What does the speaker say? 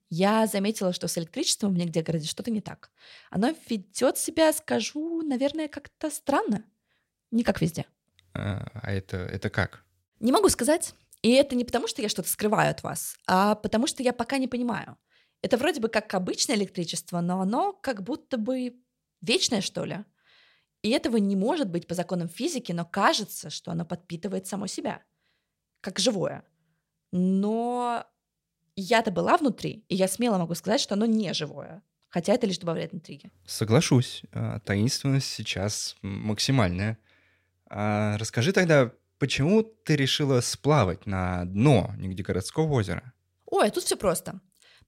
я заметила, что с электричеством мне где городе что-то не так. Оно ведет себя, скажу, наверное, как-то странно. Не как везде. А, а, это, это как? Не могу сказать. И это не потому, что я что-то скрываю от вас, а потому что я пока не понимаю. Это вроде бы как обычное электричество, но оно как будто бы вечное, что ли. И этого не может быть по законам физики, но кажется, что оно подпитывает само себя, как живое. Но я-то была внутри, и я смело могу сказать, что оно не живое. Хотя это лишь добавляет интриги. Соглашусь, таинственность сейчас максимальная. А расскажи тогда, почему ты решила сплавать на дно нигде городского озера? Ой, а тут все просто.